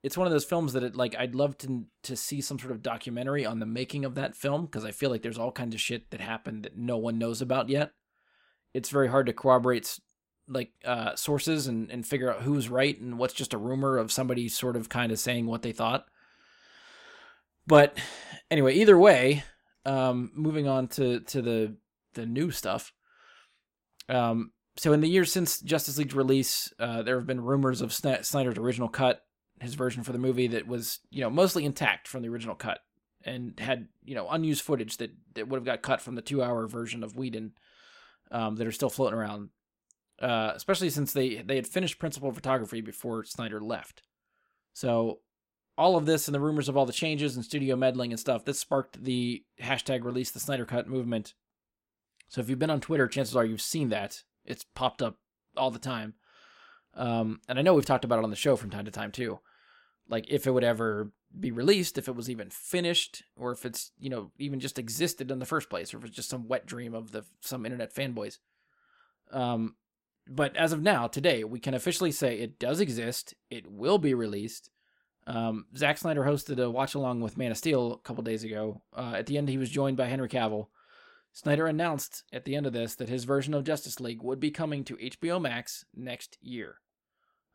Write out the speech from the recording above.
it's one of those films that it like i'd love to to see some sort of documentary on the making of that film because i feel like there's all kinds of shit that happened that no one knows about yet it's very hard to corroborate like, uh, sources and and figure out who's right and what's just a rumor of somebody sort of kind of saying what they thought. But anyway, either way, um, moving on to, to the the new stuff. Um, so in the years since Justice League's release, uh, there have been rumors of Snyder's original cut, his version for the movie, that was, you know, mostly intact from the original cut and had, you know, unused footage that, that would have got cut from the two-hour version of Whedon um, that are still floating around. Uh, especially since they, they had finished principal photography before Snyder left. So all of this and the rumors of all the changes and studio meddling and stuff, this sparked the hashtag release the Snyder Cut movement. So if you've been on Twitter, chances are you've seen that. It's popped up all the time. Um, and I know we've talked about it on the show from time to time too. Like if it would ever be released, if it was even finished, or if it's, you know, even just existed in the first place, or if it's just some wet dream of the some internet fanboys. Um but as of now today we can officially say it does exist it will be released um, zack snyder hosted a watch along with man of steel a couple days ago uh, at the end he was joined by henry cavill snyder announced at the end of this that his version of justice league would be coming to hbo max next year